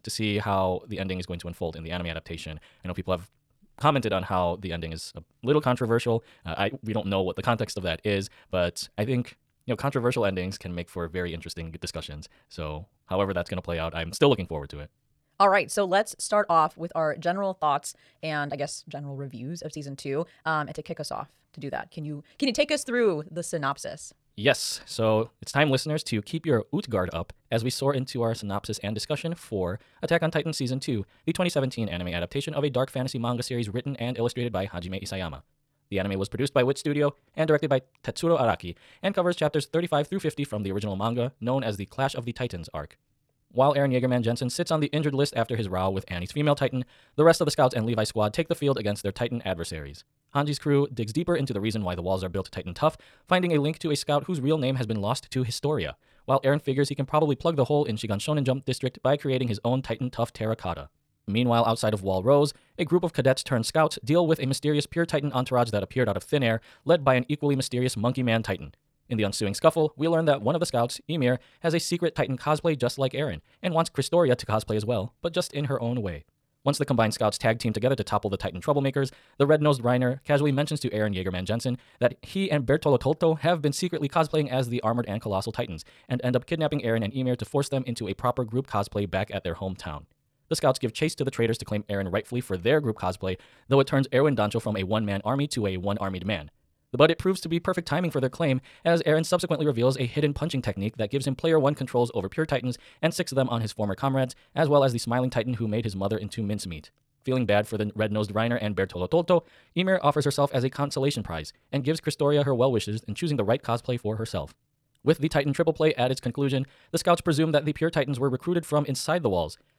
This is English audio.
to see how the ending is going to unfold in the anime adaptation. I know people have commented on how the ending is a little controversial. Uh, I we don't know what the context of that is, but I think you know controversial endings can make for very interesting discussions so however that's going to play out i'm still looking forward to it all right so let's start off with our general thoughts and i guess general reviews of season two um, and to kick us off to do that can you can you take us through the synopsis yes so it's time listeners to keep your Utgard up as we soar into our synopsis and discussion for Attack on Titan Season 2, the 2017 anime adaptation of a dark fantasy manga series written and illustrated by Hajime Isayama, the anime was produced by Wit Studio and directed by Tetsuro Araki, and covers chapters 35 through 50 from the original manga, known as the Clash of the Titans arc. While Aaron Jaegerman Jensen sits on the injured list after his row with Annie's female Titan. The rest of the scouts and Levi squad take the field against their Titan adversaries. Hanji's crew digs deeper into the reason why the walls are built Titan Tough, finding a link to a scout whose real name has been lost to Historia, while Aaron figures he can probably plug the hole in Shiganshonen Jump District by creating his own Titan Tough terracotta. Meanwhile, outside of Wall Rose, a group of cadets turned scouts deal with a mysterious pure Titan entourage that appeared out of thin air led by an equally mysterious monkey-man titan in the ensuing scuffle we learn that one of the scouts Emir has a secret titan cosplay just like Aaron and wants Christoria to cosplay as well but just in her own way once the combined scouts tag team together to topple the titan troublemakers the red-nosed reiner casually mentions to Aaron Jaegerman Jensen that he and Bertolo Tolto have been secretly cosplaying as the Armored and Colossal Titans, and end up kidnapping Eren and Emir to force them into a proper group cosplay back at their hometown. The scouts give chase to the traitors to claim Eren rightfully for their group cosplay, though it turns Erwin Dancho from a one-man army to a one-armed man. But it proves to be perfect timing for their claim, as Eren subsequently reveals a hidden punching technique that gives him Player One controls over pure Titans and six of them on his former comrades, as well as the smiling titan who made his mother into mincemeat. Feeling bad for the red nosed Reiner and Bertolo Tolto, Emir offers herself as a consolation prize, and gives Kristoria her well wishes in choosing the right cosplay for herself. With the Titan triple play at its conclusion, the scouts presume that the Pure Titans were recruited from inside the walls,